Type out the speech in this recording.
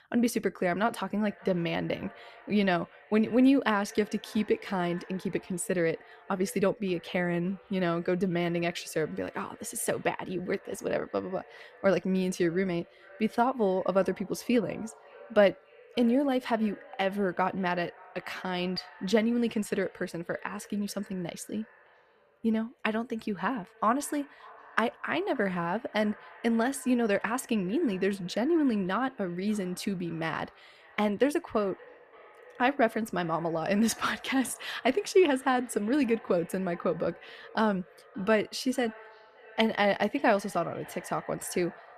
I'm gonna be super clear. I'm not talking like demanding. You know, when when you ask, you have to keep it kind and keep it considerate. Obviously, don't be a Karen. You know, go demanding extra syrup and be like, "Oh, this is so bad. Are you worthless, whatever." Blah blah blah. Or like me into your roommate, be thoughtful of other people's feelings. But in your life, have you ever gotten mad at? a kind, genuinely considerate person for asking you something nicely. You know, I don't think you have. Honestly, I I never have. And unless, you know, they're asking meanly, there's genuinely not a reason to be mad. And there's a quote, I've referenced my mom a lot in this podcast. I think she has had some really good quotes in my quote book. Um, but she said, and I, I think I also saw it on a TikTok once too,